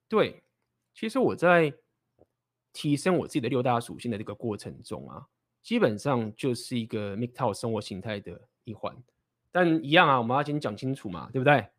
对，其实我在提升我自己的六大属性的这个过程中啊，基本上就是一个 m i c t o 生活形态的一环。但一样啊，我们要先讲清楚嘛，对不对